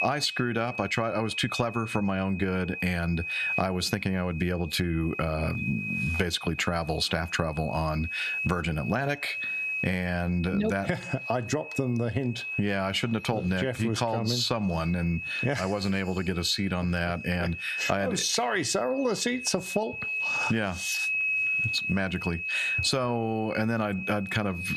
i screwed up i tried i was too clever for my own good and i was thinking i would be able to uh, basically travel staff travel on virgin atlantic and nope. that I dropped them the hint. Yeah, I shouldn't have told that Nick. Jeff he called coming. someone, and yeah. I wasn't able to get a seat on that. And I had, I'm sorry, sir, all the seats are full. Yeah, it's magically so. And then I'd, I'd kind of